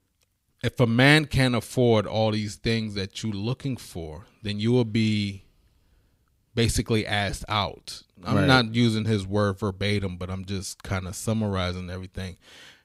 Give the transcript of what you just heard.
If a man can't afford all these things that you're looking for, then you will be basically asked out i'm right. not using his word verbatim but i'm just kind of summarizing everything